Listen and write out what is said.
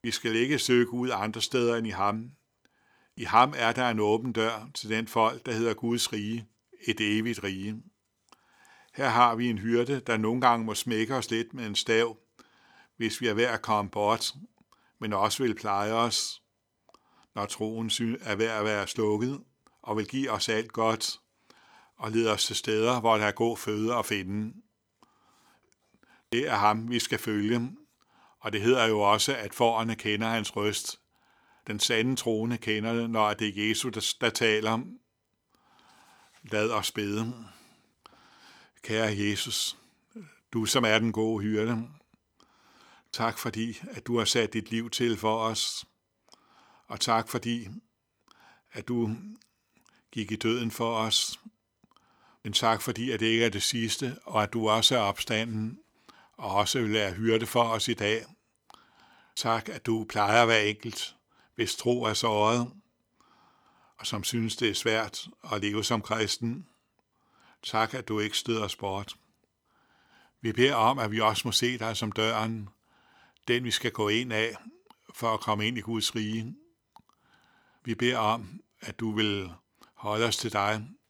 Vi skal ikke søge ud andre steder end i ham. I ham er der en åben dør til den folk, der hedder Guds rige, et evigt rige. Her har vi en hyrde, der nogle gange må smække os lidt med en stav, hvis vi er ved at komme bort, men også vil pleje os, når troen er ved at være slukket, og vil give os alt godt og led os til steder, hvor der er god føde at finde. Det er ham, vi skal følge. Og det hedder jo også, at forerne kender hans røst. Den sande troende kender det, når det er Jesus, der taler. Lad os bede. Kære Jesus, du som er den gode hyrde, tak fordi, at du har sat dit liv til for os, og tak fordi, at du gik i døden for os. Men tak fordi, at det ikke er det sidste, og at du også er opstanden, og også vil lade høre for os i dag. Tak, at du plejer at være enkelt, hvis tro er såret, så og som synes, det er svært at leve som kristen. Tak, at du ikke støder os Vi beder om, at vi også må se dig som døren, den vi skal gå ind af, for at komme ind i Guds rige. Vi beder om, at du vil holde os til dig,